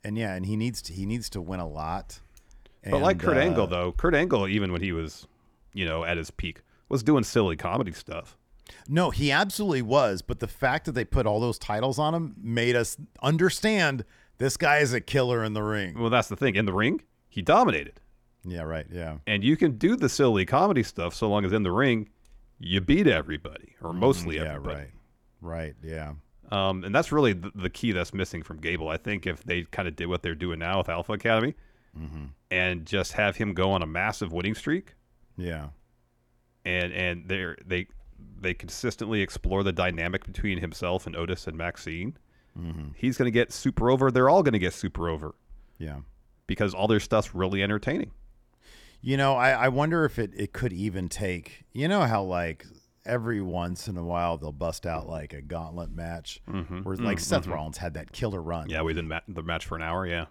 and yeah and he needs to, he needs to win a lot but and, like Kurt uh, Angle though Kurt Angle even when he was you know at his peak was doing silly comedy stuff no he absolutely was but the fact that they put all those titles on him made us understand this guy is a killer in the ring well that's the thing in the ring he dominated yeah right yeah and you can do the silly comedy stuff so long as in the ring you beat everybody or mm-hmm. mostly yeah, everybody right, right yeah um, and that's really the, the key that's missing from gable i think if they kind of did what they're doing now with alpha academy mm-hmm. and just have him go on a massive winning streak yeah and and they they they consistently explore the dynamic between himself and Otis and Maxine. Mm-hmm. He's going to get super over. They're all going to get super over. Yeah, because all their stuff's really entertaining. You know, I, I wonder if it, it could even take. You know how like every once in a while they'll bust out like a gauntlet match. Mm-hmm. Where mm-hmm. like Seth mm-hmm. Rollins had that killer run. Yeah, we well was in the match for an hour. Yeah.